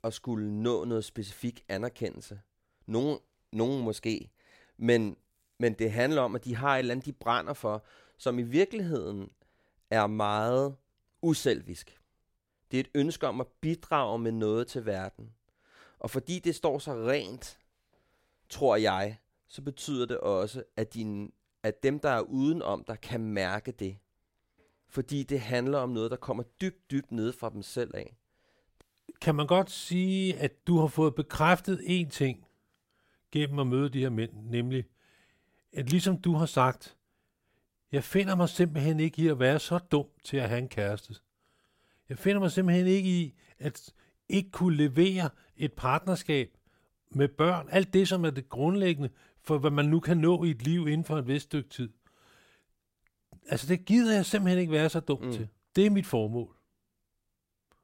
at skulle nå noget specifik anerkendelse. Nogen, nogen måske. Men, men det handler om, at de har et eller andet, de brænder for, som i virkeligheden er meget uselvisk. Det er et ønske om at bidrage med noget til verden. Og fordi det står så rent, tror jeg, så betyder det også, at, din, de, at dem, der er udenom der kan mærke det. Fordi det handler om noget, der kommer dybt, dybt ned fra dem selv af kan man godt sige, at du har fået bekræftet en ting gennem at møde de her mænd, nemlig at ligesom du har sagt, jeg finder mig simpelthen ikke i at være så dum til at have en kæreste. Jeg finder mig simpelthen ikke i at ikke kunne levere et partnerskab med børn, alt det som er det grundlæggende for hvad man nu kan nå i et liv inden for et vist stykke tid. Altså det gider jeg simpelthen ikke være så dum mm. til. Det er mit formål.